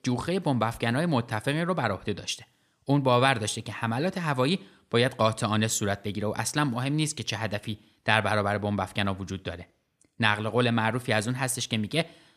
جوخه بمب های متفقین رو بر داشته اون باور داشته که حملات هوایی باید قاطعانه صورت بگیره و اصلا مهم نیست که چه هدفی در برابر بمب وجود داره نقل قول معروفی از اون هستش که میگه